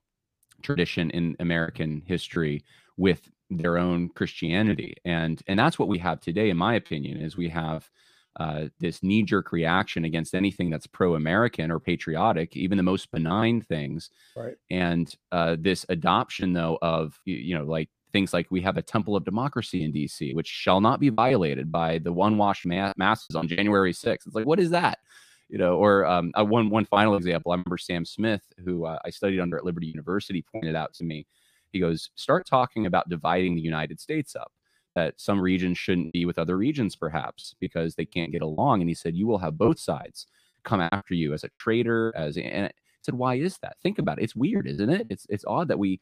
uh, tradition in American history with their own Christianity. And and that's what we have today, in my opinion, is we have uh, this knee jerk reaction against anything that's pro-American or patriotic, even the most benign things. Right. And uh, this adoption, though, of, you know, like Things like we have a temple of democracy in D.C., which shall not be violated by the one wash ma- masses on January 6th. It's like, what is that? You know, or um, uh, one one final example. I remember Sam Smith, who uh, I studied under at Liberty University, pointed out to me. He goes, start talking about dividing the United States up, that some regions shouldn't be with other regions, perhaps because they can't get along. And he said, you will have both sides come after you as a traitor. As, and I said, why is that? Think about it. It's weird, isn't it? It's It's odd that we.